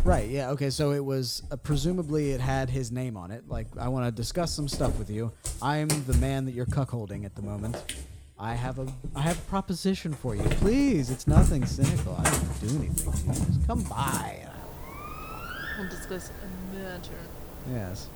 right yeah okay so it was a, presumably it had his name on it like i want to discuss some stuff with you i'm the man that you're cuckolding at the moment i have a i have a proposition for you please it's nothing cynical i don't want to do anything to you just come by and I'll we'll talk we'll discuss a matter yes,